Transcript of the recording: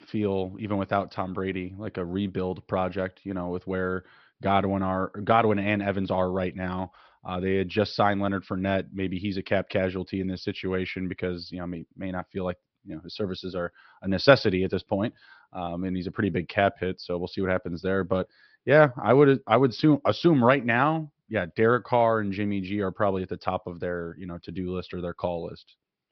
feel even without Tom Brady like a rebuild project, you know, with where Godwin are Godwin and Evans are right now. Uh, they had just signed Leonard for net Maybe he's a cap casualty in this situation because, you know, may may not feel like, you know, his services are a necessity at this point. Um, and he's a pretty big cap hit. So we'll see what happens there. But yeah, I would I would assume assume right now, yeah, Derek Carr and Jimmy G are probably at the top of their, you know, to-do list or their call list.